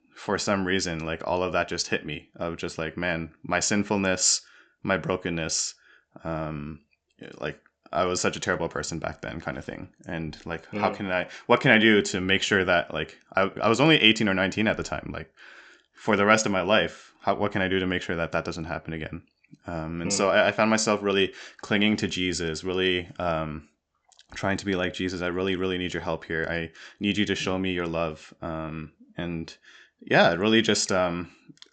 for some reason like all of that just hit me of just like man my sinfulness my brokenness um like i was such a terrible person back then kind of thing and like mm. how can i what can i do to make sure that like I, I was only 18 or 19 at the time like for the rest of my life how, what can i do to make sure that that doesn't happen again um, and mm. so I, I found myself really clinging to jesus really um, trying to be like jesus i really really need your help here i need you to show me your love um, and yeah really just um